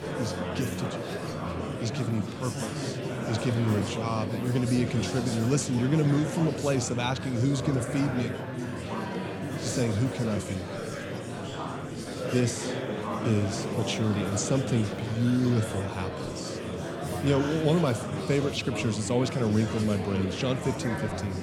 He's gifted you. He's given you purpose, He's given you a job that you're gonna be a contributor. Listen, you're gonna move from a place of asking, Who's gonna feed me? to saying, Who can I feed? This is maturity, and something beautiful happens. You know, one of my favorite scriptures that's always kind of wrinkled my brain is John 15, 15.